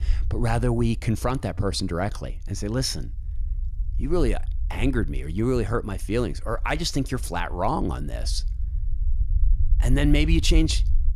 But rather, we confront that person directly and say, Listen, you really angered me, or you really hurt my feelings, or I just think you're flat wrong on this. And then maybe you change